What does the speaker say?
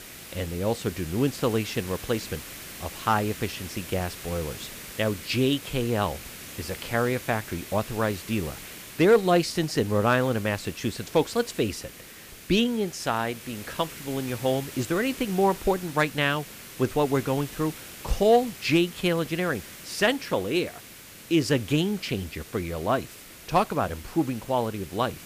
and they also do new installation and replacement of high-efficiency gas boilers. Now, JKL. Is a carrier factory authorized dealer. They're licensed in Rhode Island and Massachusetts. Folks, let's face it being inside, being comfortable in your home, is there anything more important right now with what we're going through? Call JKL Engineering. Central Air is a game changer for your life. Talk about improving quality of